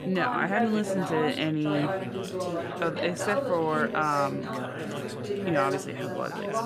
no i haven't listened to any of except for um you know obviously hello uglies